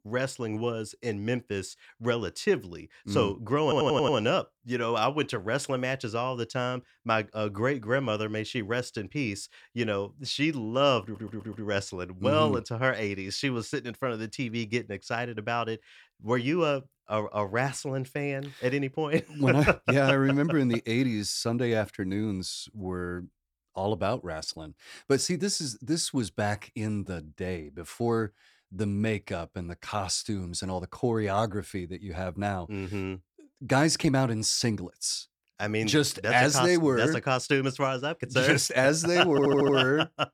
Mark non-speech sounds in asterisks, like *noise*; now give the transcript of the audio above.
wrestling was in Memphis, relatively. So mm-hmm. growing up, you know, I went to wrestling matches all the time. My uh, great grandmother, may she rest in peace, you know, she loved wrestling well mm-hmm. into her eighties. She was sitting in front of the TV, getting excited about it. Were you a a, a wrestling fan at any point? *laughs* when I, yeah, I remember in the eighties, Sunday afternoons were all about wrestling. But see, this is this was back in the day before. The makeup and the costumes and all the choreography that you have now, mm-hmm. guys came out in singlets. I mean, just that's as cos- they were—that's a costume, as far as I'm concerned. Just as they were,